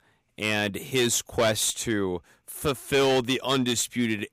and his quest to fulfill the undisputed